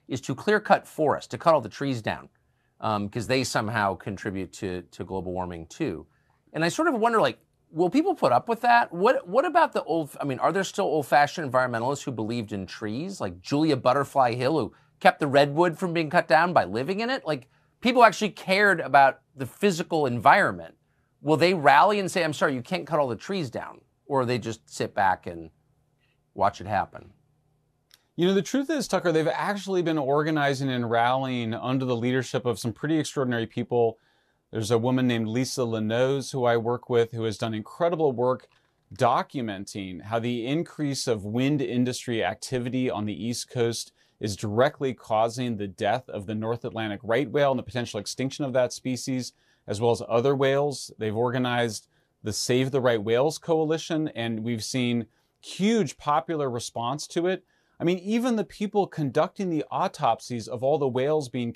is to clear cut forests to cut all the trees down because um, they somehow contribute to to global warming too and i sort of wonder like will people put up with that what, what about the old i mean are there still old fashioned environmentalists who believed in trees like julia butterfly hill who kept the redwood from being cut down by living in it like people actually cared about the physical environment will they rally and say i'm sorry you can't cut all the trees down or are they just sit back and watch it happen you know the truth is tucker they've actually been organizing and rallying under the leadership of some pretty extraordinary people there's a woman named Lisa Linose who I work with who has done incredible work documenting how the increase of wind industry activity on the East Coast is directly causing the death of the North Atlantic right whale and the potential extinction of that species, as well as other whales. They've organized the Save the Right Whales Coalition, and we've seen huge popular response to it. I mean, even the people conducting the autopsies of all the whales being